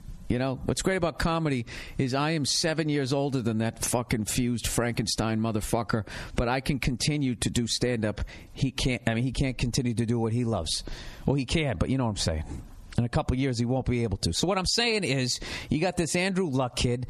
You know? What's great about comedy is I am seven years older than that fucking fused Frankenstein motherfucker, but I can continue to do stand up. He can't. I mean, he can't continue to do what he loves. Well, he can, but you know what I'm saying. In a couple years, he won't be able to. So, what I'm saying is, you got this Andrew Luck kid,